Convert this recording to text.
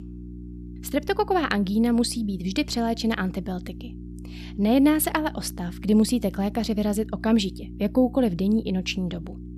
Streptokoková angína musí být vždy přeléčena antibiotiky. Nejedná se ale o stav, kdy musíte k lékaři vyrazit okamžitě, jakoukoliv denní i noční dobu.